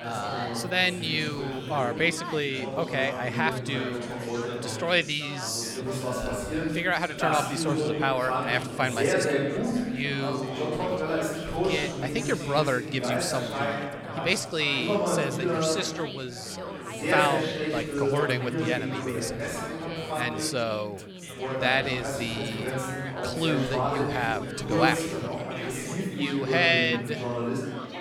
so then you are basically okay, I have to Destroy these, uh, figure out how to turn off these sources of power, and I have to find my sister. You get, I think your brother gives you some lead. He basically says that your sister was found, like, cohorting with the enemy, basically. And so that is the clue that you have to go after her. You head